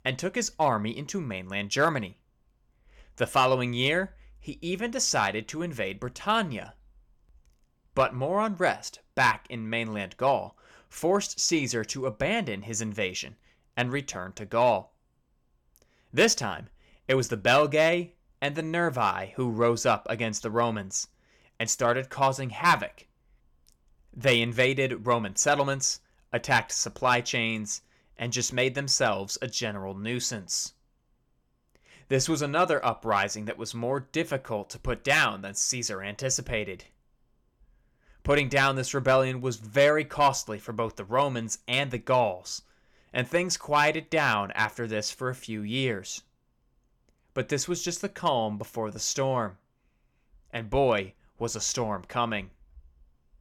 and took his army into mainland Germany. The following year, he even decided to invade Britannia. But more unrest back in mainland Gaul. Forced Caesar to abandon his invasion and return to Gaul. This time, it was the Belgae and the Nervi who rose up against the Romans and started causing havoc. They invaded Roman settlements, attacked supply chains, and just made themselves a general nuisance. This was another uprising that was more difficult to put down than Caesar anticipated. Putting down this rebellion was very costly for both the Romans and the Gauls, and things quieted down after this for a few years. But this was just the calm before the storm. And boy, was a storm coming!